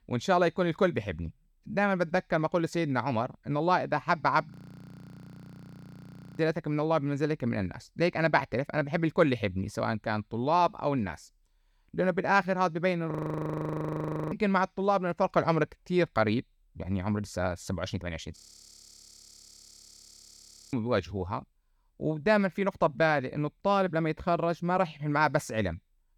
وان شاء الله يكون الكل بحبني. دائما بتذكر مقول سيدنا عمر ان الله اذا حب عبدا منزلتك من الله بمنزلتك من الناس، ليك انا بعترف انا بحب الكل يحبني سواء كان طلاب او الناس. لانه بالاخر هذا ببين ان يمكن مع الطلاب من الفرق العمر كثير قريب يعني عمره لسه سا... 27 بيواجهوها ودائما في نقطه ببالي انه الطالب لما يتخرج ما راح يحمل معاه بس علم